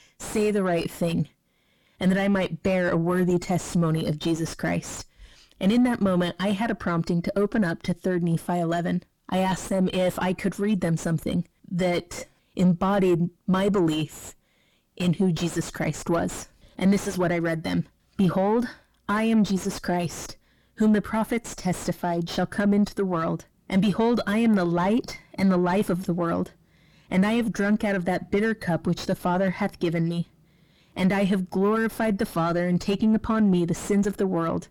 say the right thing and that i might bear a worthy testimony of jesus christ and in that moment i had a prompting to open up to third nephi 11 i asked them if i could read them something that embodied my belief in who jesus christ was. and this is what i read them behold i am jesus christ. Whom the prophets testified shall come into the world. And behold, I am the light and the life of the world, and I have drunk out of that bitter cup which the Father hath given me, and I have glorified the Father in taking upon me the sins of the world,